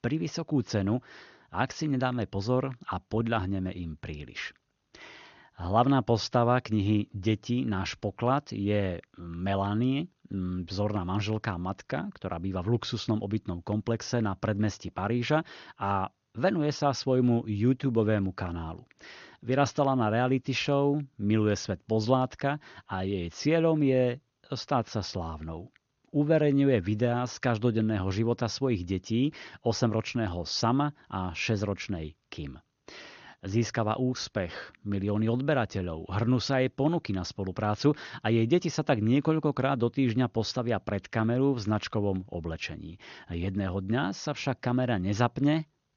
pri vysokú cenu, ak si nedáme pozor a podľahneme im príliš. Hlavná postava knihy Deti, náš poklad je Melanie, vzorná manželka a matka, ktorá býva v luxusnom obytnom komplexe na predmestí Paríža a venuje sa svojmu youtube kanálu. Vyrastala na reality show, miluje svet pozlátka a jej cieľom je stať sa slávnou. Uverejňuje videá z každodenného života svojich detí, 8-ročného Sama a 6-ročnej Kim. Získava úspech, milióny odberateľov, hrnú sa jej ponuky na spoluprácu a jej deti sa tak niekoľkokrát do týždňa postavia pred kameru v značkovom oblečení. Jedného dňa sa však kamera nezapne